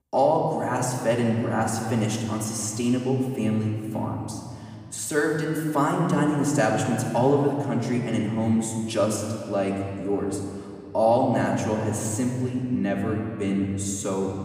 all grass fed and grass finished on sustainable family farms. Served in fine dining establishments all over the country and in homes just like yours. All natural has simply never been so